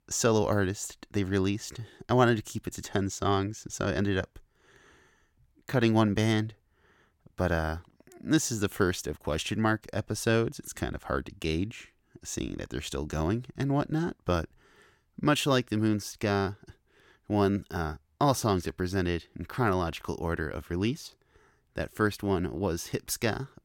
solo artist they've released. I wanted to keep it to ten songs, so I ended up cutting one band. But uh, this is the first of question mark episodes. It's kind of hard to gauge seeing that they're still going and whatnot, but. Much like the Moonska one, uh, all songs are presented in chronological order of release. That first one was Hipska